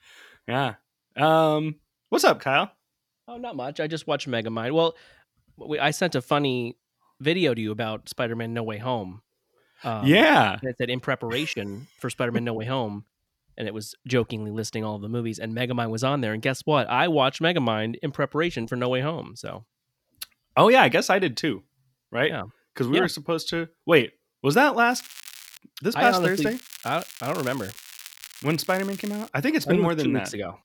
Yeah. Um. What's up, Kyle? Oh, not much. I just watched Megamind. Well, we, I sent a funny video to you about Spider-Man No Way Home. Um, yeah. That it said in preparation for Spider-Man No Way Home, and it was jokingly listing all the movies, and Megamind was on there. And guess what? I watched Megamind in preparation for No Way Home. So. Oh yeah, I guess I did too, right? Yeah. Because we yeah. were supposed to wait. Was that last? This past I honestly, Thursday, I, I don't remember when Spider Man came out. I think it's been I think more it was than two that